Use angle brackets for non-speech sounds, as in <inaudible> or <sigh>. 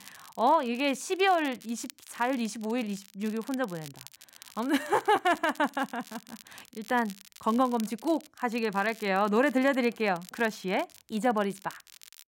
어, 이게 12월 24일, 25일, 26일 혼자 보낸다. <laughs> 일단, 건강검진꼭 하시길 바랄게요. 노래 들려드릴게요. 크러쉬의 잊어버리지 마.